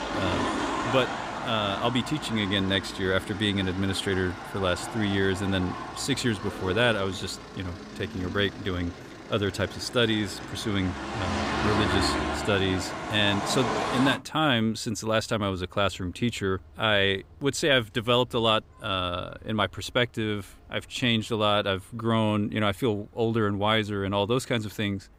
Um but uh I'll be teaching again next year after being an administrator for the last three years and then six years before that I was just, you know, taking a break doing other types of studies pursuing uh, religious studies and so in that time since the last time I was a classroom teacher I would say I've developed a lot uh, in my perspective I've changed a lot I've grown you know I feel older and wiser and all those kinds of things